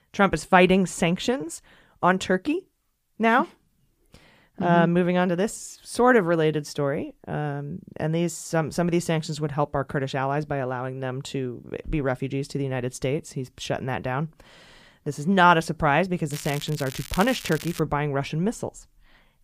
Trump is fighting sanctions on Turkey now. mm-hmm. uh, moving on to this sort of related story, um, and these some some of these sanctions would help our Kurdish allies by allowing them to be refugees to the United States. He's shutting that down. This is not a surprise because the sanctions are to punish Turkey for buying Russian missiles.